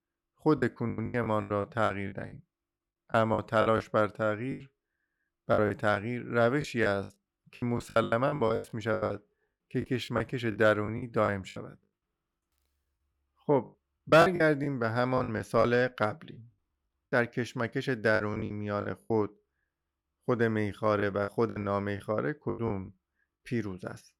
خود کنونیمان را تغییر دهیم. اما تلاش بر تغییر برای تغییر روشی است که مسلما باعث می شود که کشمکش درونی دائم شود. خب برگردیم به همان مثال قبلی. در کشمکش درونی میان خود خود میخاره و خود نامیخاره کدوم پیروز است